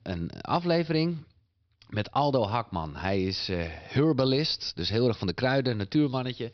een aflevering met Aldo Hakman. Hij is uh, herbalist, dus heel erg van de kruiden, natuurmannetje.